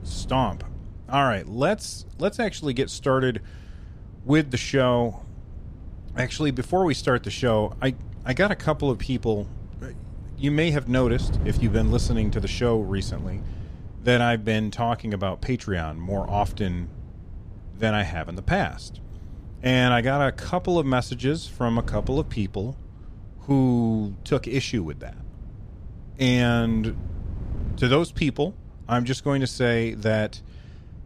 all right let's let's actually get started with the show actually before we start the show i i got a couple of people you may have noticed if you've been listening to the show recently that I've been talking about Patreon more often than I have in the past. And I got a couple of messages from a couple of people who took issue with that. And to those people, I'm just going to say that